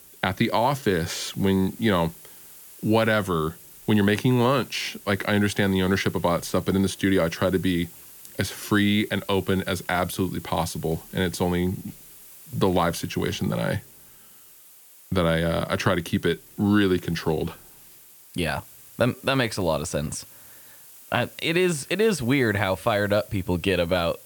at the office, when you know whatever, when you're making lunch, like I understand the ownership of all that stuff. But in the studio, I try to be as free and open as absolutely possible. And it's only the live situation that I that I uh, I try to keep it really controlled. Yeah, that that makes a lot of sense. Uh, it is it is weird how fired up people get about